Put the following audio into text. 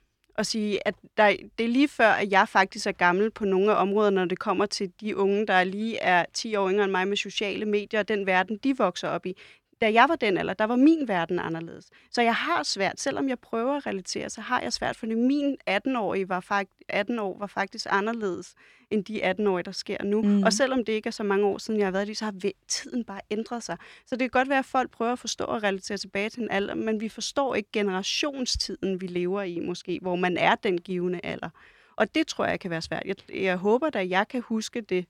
og sige, at der, det er lige før, at jeg faktisk er gammel på nogle områder, når det kommer til de unge, der lige er 10 år yngre end mig, med sociale medier og den verden, de vokser op i. Da jeg var den alder, der var min verden anderledes. Så jeg har svært, selvom jeg prøver at relatere, så har jeg svært, fordi min 18-årige var, fakt- 18 år var faktisk anderledes end de 18-årige, der sker nu. Mm-hmm. Og selvom det ikke er så mange år siden, jeg har været i, så har tiden bare ændret sig. Så det kan godt være, at folk prøver at forstå og relatere tilbage til den alder, men vi forstår ikke generationstiden, vi lever i måske, hvor man er den givende alder. Og det tror jeg kan være svært. Jeg, jeg håber da, at jeg kan huske det,